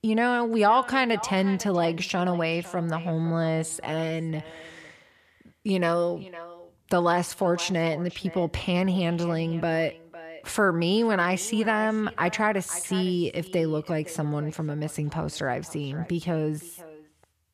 You know, we all kind of tend to like shun away from the homeless and, you know, the less fortunate and the people panhandling. But for me, when I see them, I try to see if they look like someone from a missing poster I've seen because